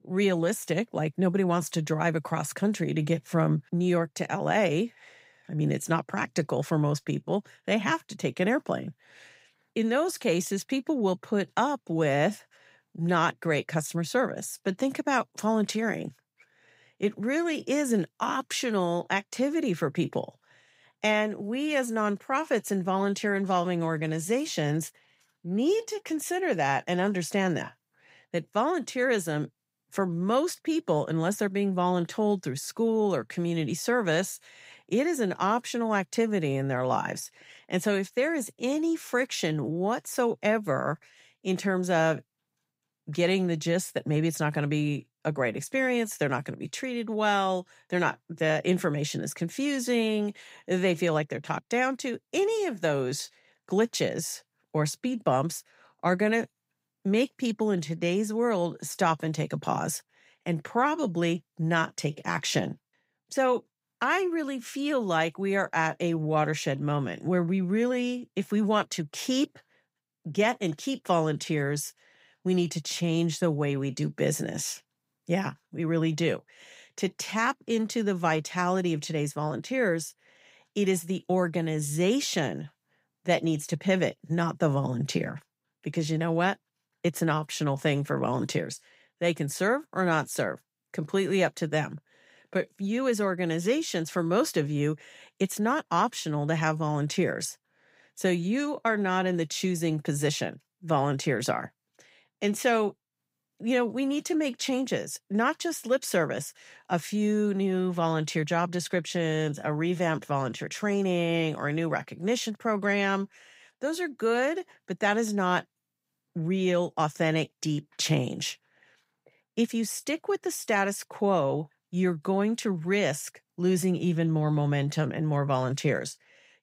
realistic. Like nobody wants to drive across country to get from New York to LA. I mean, it's not practical for most people. They have to take an airplane. In those cases, people will put up with not great customer service but think about volunteering it really is an optional activity for people and we as nonprofits and volunteer involving organizations need to consider that and understand that that volunteerism for most people unless they're being voluntold through school or community service it is an optional activity in their lives and so if there is any friction whatsoever in terms of Getting the gist that maybe it's not going to be a great experience. They're not going to be treated well. They're not, the information is confusing. They feel like they're talked down to. Any of those glitches or speed bumps are going to make people in today's world stop and take a pause and probably not take action. So I really feel like we are at a watershed moment where we really, if we want to keep, get and keep volunteers. We need to change the way we do business. Yeah, we really do. To tap into the vitality of today's volunteers, it is the organization that needs to pivot, not the volunteer. Because you know what? It's an optional thing for volunteers. They can serve or not serve, completely up to them. But you, as organizations, for most of you, it's not optional to have volunteers. So you are not in the choosing position, volunteers are. And so, you know, we need to make changes, not just lip service, a few new volunteer job descriptions, a revamped volunteer training or a new recognition program. Those are good, but that is not real, authentic, deep change. If you stick with the status quo, you're going to risk losing even more momentum and more volunteers.